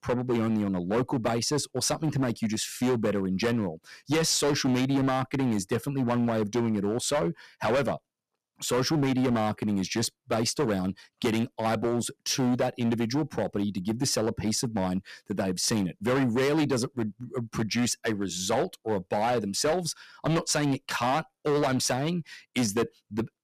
probably only on a local basis or something to make you just feel better in general yes social media marketing is definitely one way of doing it also however Social media marketing is just based around getting eyeballs to that individual property to give the seller peace of mind that they've seen it. Very rarely does it re- produce a result or a buyer themselves. I'm not saying it can't. All I'm saying is that the